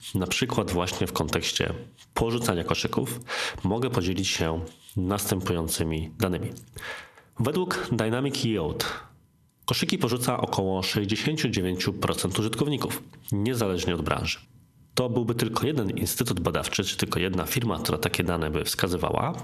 na przykład właśnie w kontekście porzucania koszyków, mogę podzielić się następującymi danymi. Według Dynamic Yield koszyki porzuca około 69% użytkowników, niezależnie od branży. To byłby tylko jeden instytut badawczy, czy tylko jedna firma, która takie dane by wskazywała.